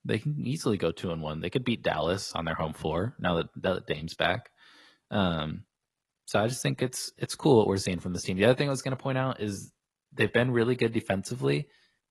They can easily go two and one. They could beat Dallas on their home floor now that, now that Dame's back. Um, so I just think it's, it's cool what we're seeing from this team. The other thing I was going to point out is they've been really good defensively.